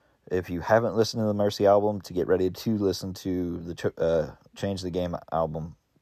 If you haven't listened to the Mercy album to get ready to listen to the uh, Change the Game album,